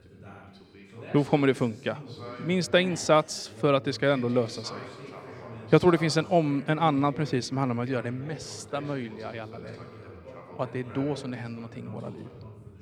Då kommer det funka. Minsta insats för att det ska ändå lösa sig. Jag tror det finns en, om, en annan precis som handlar om att göra det mesta möjliga i alla lägen. Och att det är då som det händer någonting i våra liv.